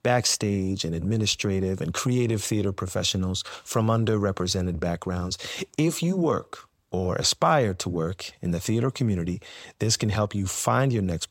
backstage and administrative and creative theater professionals from underrepresented backgrounds. If you work or aspire to work in the theater community, this can help you find your next